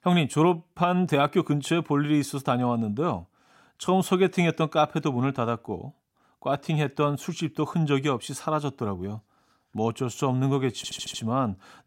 졸업한 대학교 근처에 볼 일이 있어서 다녀왔는데요. 처음 소개팅했던 카페도 문을 닫았고, 꽈팅했던 술집도 흔적이 없이 사라졌더라고요. 뭐 어쩔 수 없는 거겠지만,